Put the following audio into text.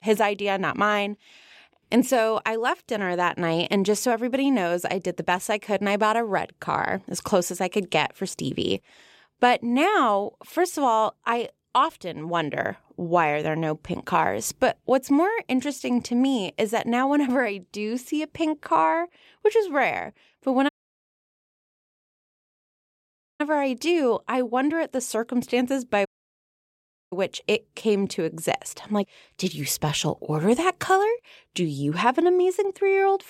his idea, not mine. And so I left dinner that night, and just so everybody knows, I did the best I could and I bought a red car as close as I could get for Stevie. But now, first of all, I often wonder. Why are there no pink cars? But what's more interesting to me is that now, whenever I do see a pink car, which is rare, but whenever I do, I wonder at the circumstances by which it came to exist. I'm like, did you special order that color? Do you have an amazing three year old